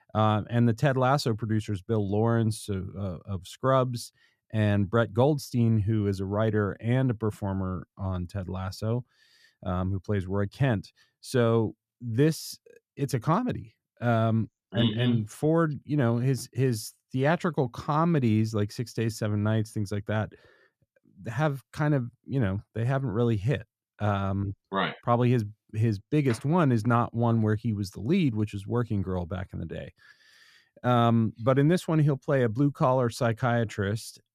uh, and the Ted Lasso producers Bill Lawrence of, uh, of Scrubs and Brett Goldstein, who is a writer and a performer on Ted Lasso, um, who plays Roy Kent. So this it's a comedy, um, and mm-hmm. and Ford, you know his his theatrical comedies like Six Days, Seven Nights, things like that have kind of you know they haven't really hit, um, right? Probably his. His biggest one is not one where he was the lead, which is Working Girl back in the day. Um, but in this one, he'll play a blue-collar psychiatrist